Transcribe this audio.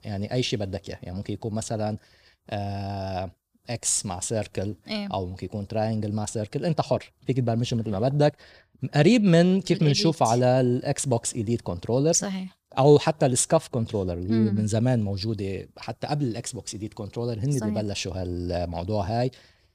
يعني أي شيء بدك إياه يعني ممكن يكون مثلاً إكس آه مع سيركل أو ممكن يكون تراينجل مع سيركل أنت حر فيك تبرمجهم مثل ما بدك قريب من كيف بنشوف على الإكس بوكس إيديت كنترولر صحيح أو حتى السكاف كنترولر اللي م. من زمان موجودة حتى قبل الإكس بوكس إيديت كنترولر هن صحيح. اللي بلشوا هالموضوع هاي